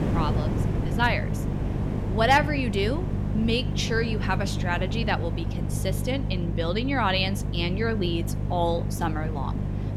problems and desires. Whatever you do, make sure you have a strategy that will be consistent in building your audience and your leads all summer long